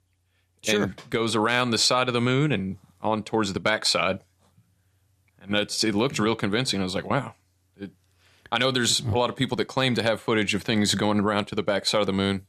And goes around the side of the moon and on towards the backside. And that's it. Looked real convincing. I was like, wow. It, I know there's a lot of people that claim to have footage of things going around to the backside of the moon.